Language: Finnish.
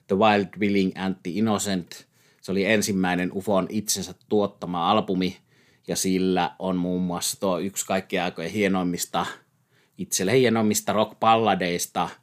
The Wild Willing and the Innocent. Se oli ensimmäinen UFOn itsensä tuottama albumi ja sillä on muun muassa tuo yksi kaikkien aikojen hienoimmista, itselle hienoimmista rockpalladeista,